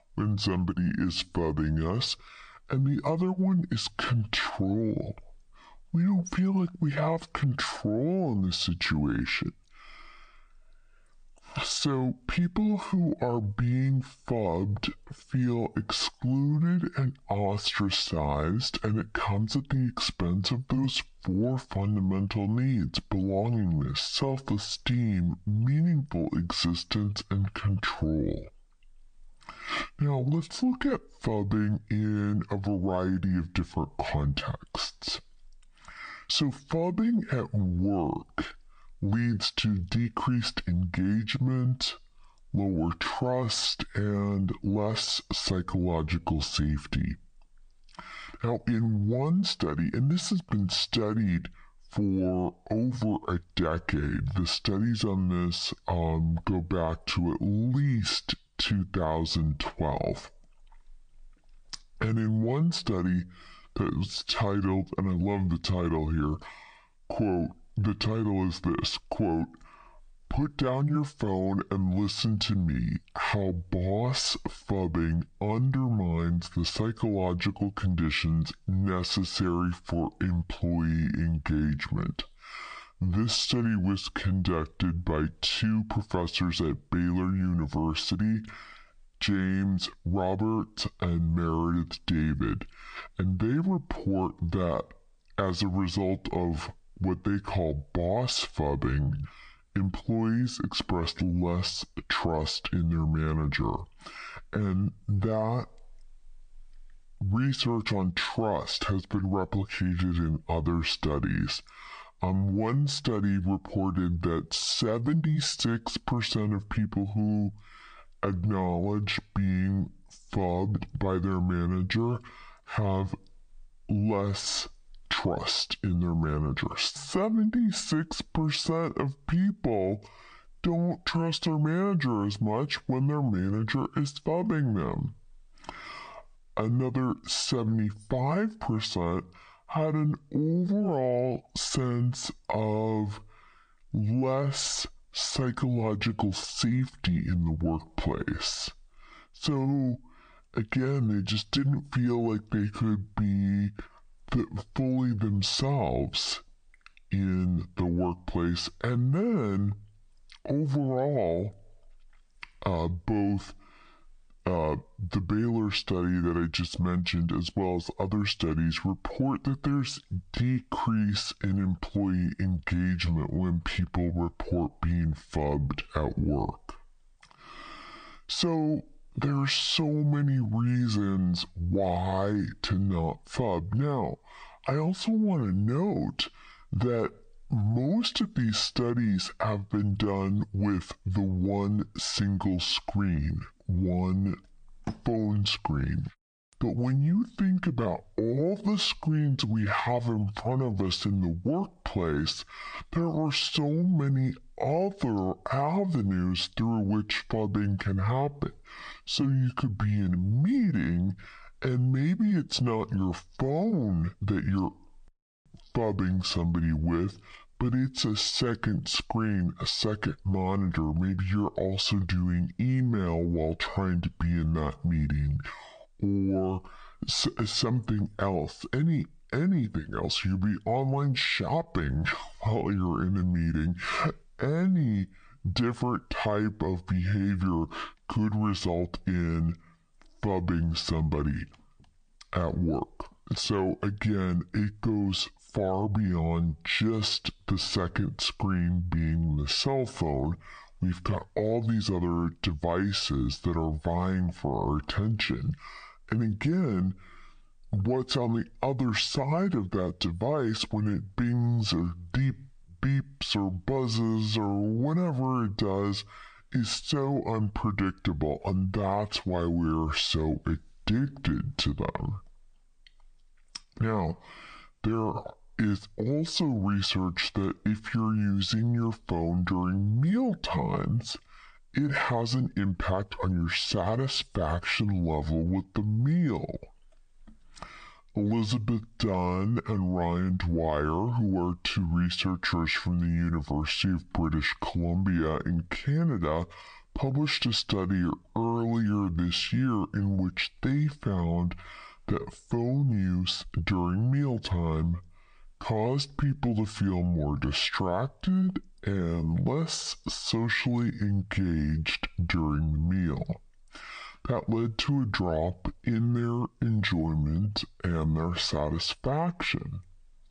when somebody is fubbing us. And the other one is control. We don't feel like we have control in the situation. So people who are being fubbed feel excluded and ostracized, and it comes at the expense of those four fundamental needs belongingness, self esteem, meaningful existence, and control. Now let's look at fubbing in a variety of different contexts. So, Fubbing at work leads to decreased engagement, lower trust, and less psychological safety. Now, in one study, and this has been studied for over a decade, the studies on this um, go back to at least 2012. And in one study that was titled, and I love the title here quote, the title is this quote, Put down your phone and listen to me how boss Fubbing undermines the psychological conditions necessary for employee engagement this study was conducted by two professors at baylor university james roberts and meredith david and they report that as a result of what they call boss fubbing employees expressed less trust in their manager and that research on trust has been replicated in other studies um, one study reported that 76% of people who acknowledge being fubbed by their manager have less Trust in their manager. 76% of people don't trust their manager as much when their manager is fubbing them. Another 75% had an overall sense of less psychological safety in the workplace. So, again, they just didn't feel like they could be th- fully themselves in the workplace. And then overall, uh, both uh, the baylor study that i just mentioned as well as other studies report that there's decrease in employee engagement when people report being fubbed at work so there's so many reasons why to not fub now i also want to note that most of these studies have been done with the one single screen one phone screen but when you think about all the screens we have in front of us in the workplace, there are so many other avenues through which fubbing can happen. So you could be in a meeting and maybe it's not your phone that you're fubbing somebody with, but it's a second screen, a second monitor. Maybe you're also doing email while trying to be in that meeting or something else, any, anything else. You could be online shopping while you're in a meeting. Any different type of behavior could result in fubbing somebody at work. So again, it goes far beyond just the second screen being the cell phone. We've got all these other devices that are vying for our attention. And again, what's on the other side of that device when it bings or deep beeps or buzzes or whatever it does is so unpredictable and that's why we are so addicted to them. Now, there is also research that if you're using your phone during meal times, it has an impact on your satisfaction level with the meal. Elizabeth Dunn and Ryan Dwyer, who are two researchers from the University of British Columbia in Canada, published a study earlier this year in which they found that phone use during mealtime caused people to feel more distracted and less socially engaged during the meal. That led to a drop in their enjoyment and their satisfaction.